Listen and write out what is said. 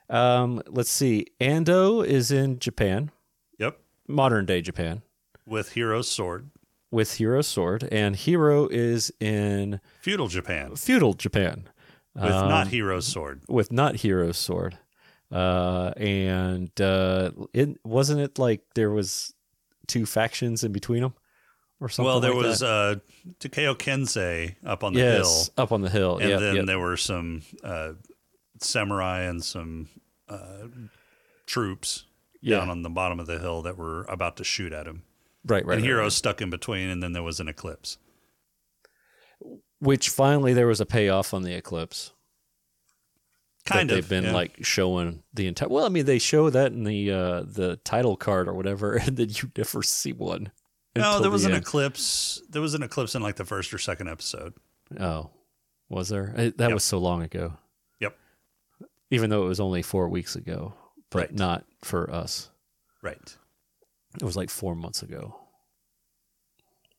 um, let's see. Ando is in Japan. Yep, modern day Japan with Hero's Sword. With Hero's Sword, and Hero is in feudal Japan. Feudal Japan with um, not Hero's Sword. With not Hero's Sword, uh, and uh, it wasn't it like there was two factions in between them or something. Well, there like was that? Uh, Takeo Kenze up on the yes, hill. Yes, up on the hill, and yep, then yep. there were some. Uh, Samurai and some uh, troops yeah. down on the bottom of the hill that were about to shoot at him. Right, right. And right heroes right. stuck in between, and then there was an eclipse. Which finally there was a payoff on the eclipse. Kind that of. They've been yeah. like showing the entire. Well, I mean, they show that in the, uh, the title card or whatever, and then you never see one. Until no, there was the an end. eclipse. There was an eclipse in like the first or second episode. Oh, was there? That yep. was so long ago even though it was only four weeks ago but right. not for us right it was like four months ago